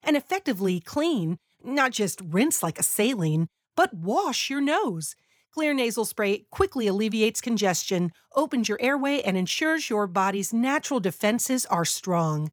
and effectively clean, not just rinse like a saline, but wash your nose. Clear nasal spray quickly alleviates congestion, opens your airway, and ensures your body's natural defenses are strong.